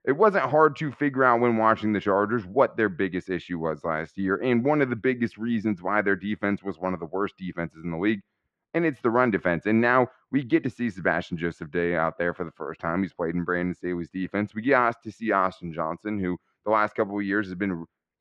It wasn't hard to figure out when watching the Chargers what their biggest issue was last year, and one of the biggest reasons why their defense was one of the worst defenses in the league. And it's the run defense. And now we get to see Sebastian Joseph Day out there for the first time. He's played in Brandon Staley's defense. We get asked to see Austin Johnson, who the last couple of years has been